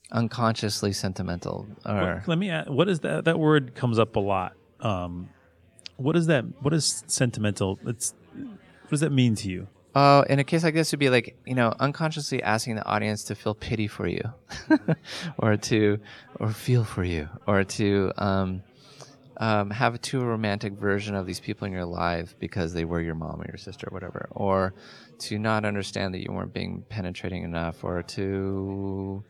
unconsciously sentimental or well, let me ask, what is that that word comes up a lot um what is that what is sentimental it's what does that mean to you Oh, uh, in a case like this would be like you know unconsciously asking the audience to feel pity for you or to or feel for you or to um um, have a too romantic version of these people in your life because they were your mom or your sister or whatever, or to not understand that you weren't being penetrating enough, or to